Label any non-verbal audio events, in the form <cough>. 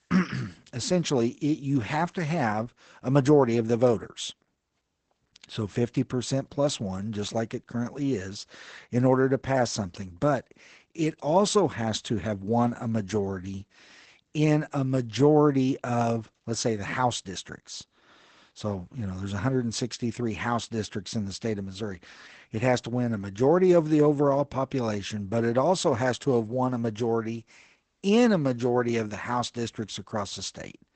<clears throat> essentially, it, you have to have a majority of the voters so 50% plus 1 just like it currently is in order to pass something but it also has to have won a majority in a majority of let's say the house districts so you know there's 163 house districts in the state of missouri it has to win a majority of the overall population but it also has to have won a majority in a majority of the house districts across the state